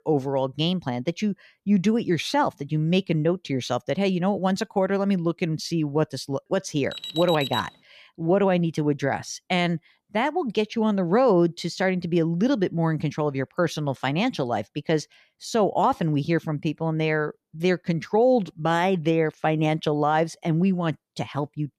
overall game plan, that you you do it yourself. That you make a note to yourself that hey, you know, what, once a quarter, let me look and see what this lo- what's here. What do I got? What do I need to address? And that will get you on the road to starting to be a little bit more in control of your personal financial life because so often we hear from people and they're they're controlled by their financial lives and we want to help you